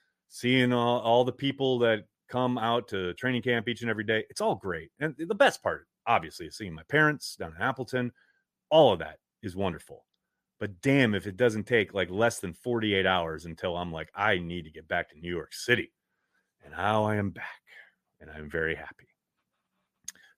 seeing all, all the people that Come out to training camp each and every day. It's all great. And the best part, obviously, is seeing my parents down in Appleton. All of that is wonderful. But damn, if it doesn't take like less than 48 hours until I'm like, I need to get back to New York City. And now I am back and I'm very happy.